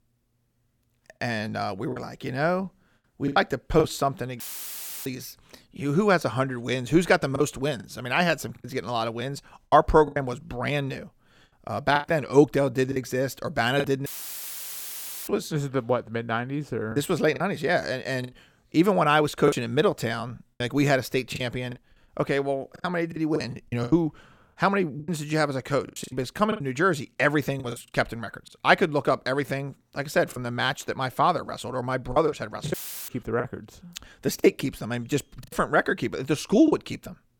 And uh, we were like, you know, we'd like to post something together. these? You, who has a hundred wins? Who's got the most wins? I mean, I had some kids getting a lot of wins. Our program was brand new. Uh, back then, Oakdale didn't exist. Urbana didn't was this is the what mid nineties or this was late nineties. Yeah, and, and even when I was coaching in Middletown, you know, like we had a state champion. Okay, well, how many did he win? You know, who? How many wins did you have as a coach? See, because coming to New Jersey, everything was kept in records. I could look up everything. Like I said, from the match that my father wrestled or my brothers had wrestled. would keep the records? The state keeps them. I mean, just different record keepers. The school would keep them,